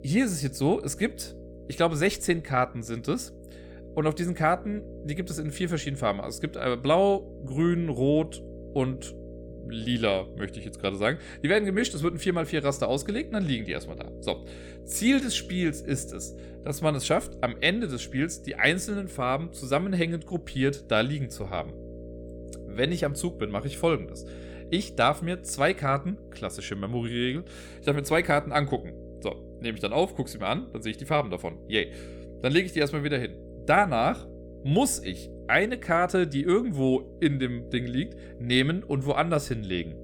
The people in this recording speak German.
Hier ist es jetzt so, es gibt, ich glaube, 16 Karten sind es und auf diesen Karten, die gibt es in vier verschiedenen Farben. Also es gibt blau, grün, rot und lila, möchte ich jetzt gerade sagen. Die werden gemischt, es wird ein 4x4 Raster ausgelegt und dann liegen die erstmal da. So, Ziel des Spiels ist es, dass man es schafft, am Ende des Spiels die einzelnen Farben zusammenhängend gruppiert da liegen zu haben. Wenn ich am Zug bin, mache ich folgendes. Ich darf mir zwei Karten, klassische Memorieregel. Ich darf mir zwei Karten angucken. So, nehme ich dann auf, gucke sie mir an, dann sehe ich die Farben davon. Yay. Dann lege ich die erstmal wieder hin. Danach muss ich eine Karte, die irgendwo in dem Ding liegt, nehmen und woanders hinlegen.